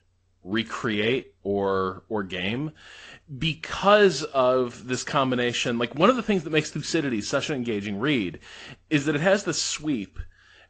recreate or, or game because of this combination. Like, one of the things that makes Thucydides such an engaging read is that it has the sweep